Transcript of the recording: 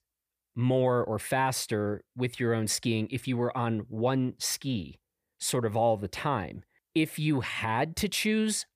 more or faster with your own skiing if you were on one ski sort of all the time. If you had to choose